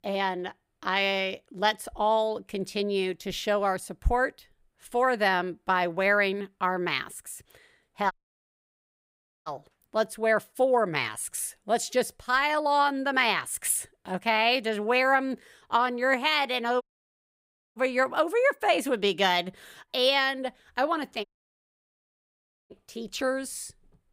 and i let's all continue to show our support for them by wearing our masks. Hell, let's wear four masks. Let's just pile on the masks, okay? Just wear them on your head and over your over your face would be good. And I want to thank teachers